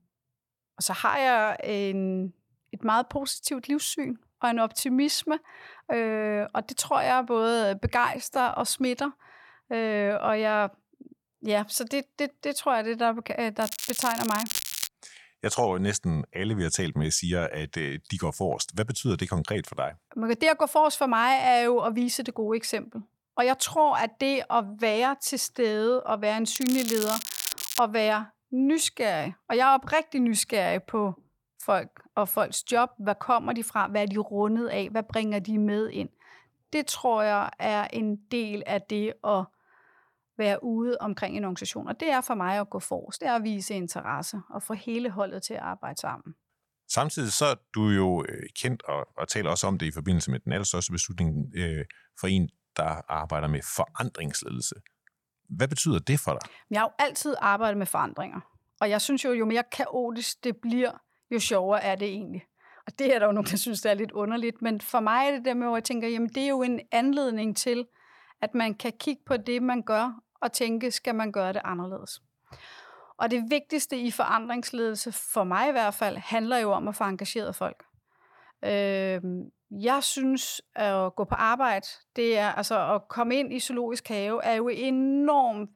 og så har jeg en, et meget positivt livssyn og en optimisme, øh, og det tror jeg både begejster og smitter. Øh, og jeg, ja, så det, det, det tror jeg, det er det, der betegner mig. Jeg tror næsten alle, vi har talt med, siger, at de går forrest. Hvad betyder det konkret for dig? Det at gå forrest for mig er jo at vise det gode eksempel. Og jeg tror, at det at være til stede og være en synlig leder og være nysgerrig, og jeg er oprigtig nysgerrig på folk og folks job. Hvad kommer de fra? Hvad er de rundet af? Hvad bringer de med ind? Det tror jeg er en del af det at være ude omkring en organisation. Og det er for mig at gå forrest. Det er at vise interesse og få hele holdet til at arbejde sammen. Samtidig så er du jo kendt og, og taler også om det i forbindelse med den andre største beslutning øh, for en, der arbejder med forandringsledelse. Hvad betyder det for dig? Jeg har jo altid arbejdet med forandringer. Og jeg synes jo, jo mere kaotisk det bliver, jo sjovere er det egentlig. Og det er der jo nogen, der synes, det er lidt underligt. Men for mig er det der med, at jeg tænker, jamen det er jo en anledning til at man kan kigge på det, man gør, og tænke, skal man gøre det anderledes? Og det vigtigste i forandringsledelse, for mig i hvert fald, handler jo om at få engageret folk. Jeg synes, at gå på arbejde, det er altså at komme ind i zoologisk have, er jo enormt